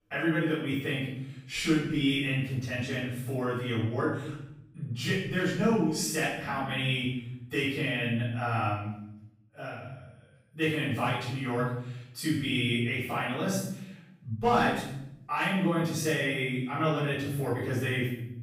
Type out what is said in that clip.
everybody that we think should be in contention for the award J- there's no set how many they can um uh they can invite to new york to be a finalist but i am going to say i'm going to limit it to four because they've